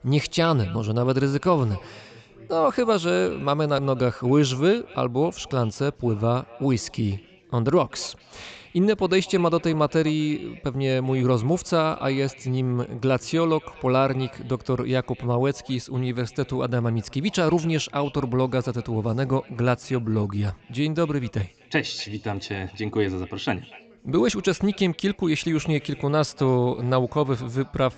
niechciane, może nawet ryzykowne. No, chyba że mamy na nogach łyżwy albo w szklance pływa whisky. On the rocks. Inne podejście ma do tej materii pewnie mój rozmówca, a jest nim glacjolog, polarnik dr Jakub Małecki z Uniwersytetu Adama Mickiewicza, również autor bloga zatytułowanego Glacioblogia. Dzień dobry, witaj. Cześć, witam cię, dziękuję za zaproszenie. Byłeś uczestnikiem kilku, jeśli już nie kilkunastu naukowych wypraw